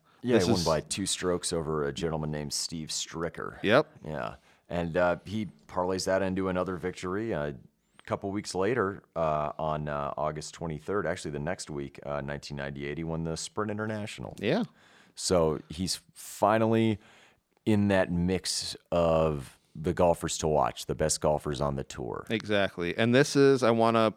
Yeah, he is... won by two strokes over a gentleman named Steve Stricker. Yep. Yeah. And uh, he parlays that into another victory a couple weeks later uh, on uh, August 23rd. Actually, the next week, uh, 1998, he won the Sprint International. Yeah. So he's finally in that mix of the golfers to watch, the best golfers on the tour. Exactly. And this is I want to